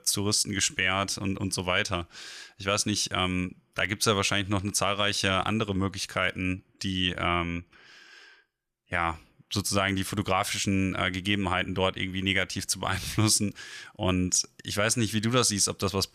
Touristen gesperrt und, und so weiter. Ich weiß nicht. Ähm, da gibt es ja wahrscheinlich noch eine zahlreiche andere Möglichkeiten, die ähm, ja sozusagen die fotografischen äh, Gegebenheiten dort irgendwie negativ zu beeinflussen. Und ich weiß nicht, wie du das siehst, ob das was